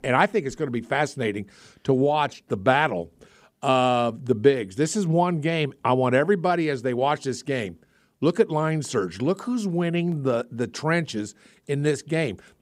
and I think it's going to be fascinating to watch the battle of the bigs. This is one game. I want everybody as they watch this game, look at line surge. Look who's winning the the trenches in this game.